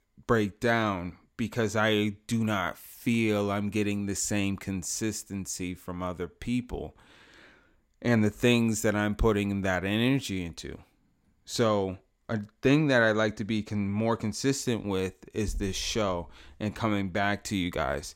break down because I do not feel feel i'm getting the same consistency from other people and the things that i'm putting that energy into so a thing that i'd like to be more consistent with is this show and coming back to you guys